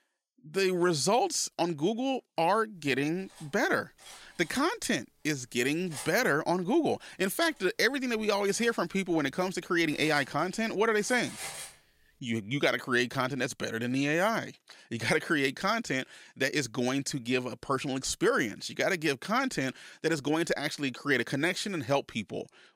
the results on Google are getting better. The content is getting better on Google. In fact, everything that we always hear from people when it comes to creating AI content, what are they saying? You you got to create content that's better than the AI. You got to create content that is going to give a personal experience. You got to give content that is going to actually create a connection and help people.